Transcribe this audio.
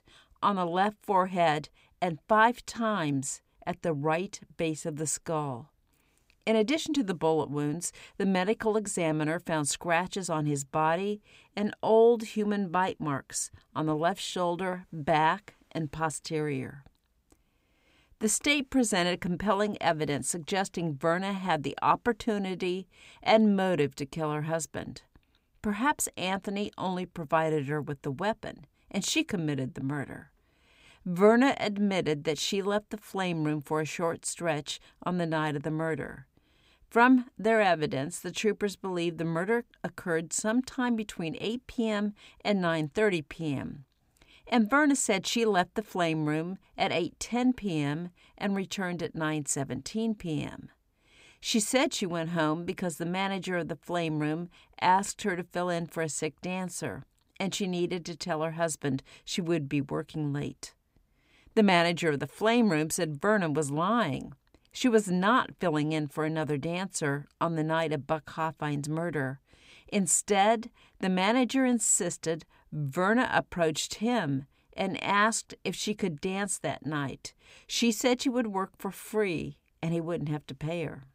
on the left forehead and five times at the right base of the skull in addition to the bullet wounds the medical examiner found scratches on his body and old human bite marks on the left shoulder back and posterior the state presented compelling evidence suggesting Verna had the opportunity and motive to kill her husband. Perhaps Anthony only provided her with the weapon and she committed the murder. Verna admitted that she left the flame room for a short stretch on the night of the murder. From their evidence, the troopers believed the murder occurred sometime between eight PM and nine thirty PM and Verna said she left the flame room at 8.10 p.m. and returned at 9.17 p.m. She said she went home because the manager of the flame room asked her to fill in for a sick dancer, and she needed to tell her husband she would be working late. The manager of the flame room said Verna was lying. She was not filling in for another dancer on the night of Buck Hoffine's murder. Instead, the manager insisted... Verna approached him and asked if she could dance that night. She said she would work for free and he wouldn't have to pay her.